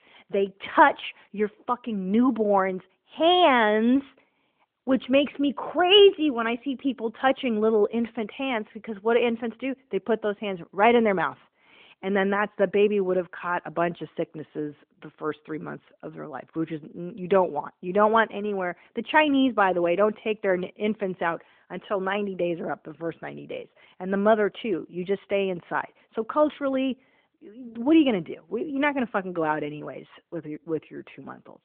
They touch your fucking newborn's hands, which makes me crazy when I see people touching little infant hands. Because what do infants do? They put those hands right in their mouths and then that's the baby would have caught a bunch of sicknesses the first three months of their life which is you don't want you don't want anywhere the chinese by the way don't take their infants out until 90 days are up the first 90 days and the mother too you just stay inside so culturally what are you gonna do you're not gonna fucking go out anyways with your with your two month old